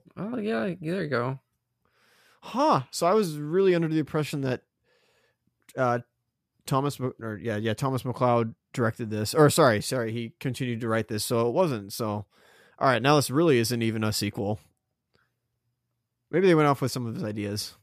Oh yeah, yeah there you go. Huh. So I was really under the impression that uh, Thomas, or yeah, yeah, Thomas McLeod Directed this, or sorry, sorry, he continued to write this, so it wasn't. So, all right, now this really isn't even a sequel. Maybe they went off with some of his ideas,